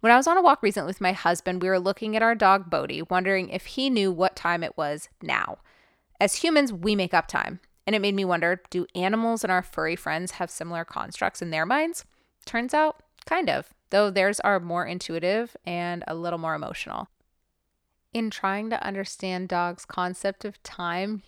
When I was on a walk recently with my husband, we were looking at our dog Bodhi, wondering if he knew what time it was now. As humans, we make up time. And it made me wonder do animals and our furry friends have similar constructs in their minds? Turns out, Kind of, though theirs are more intuitive and a little more emotional. In trying to understand dogs' concept of time,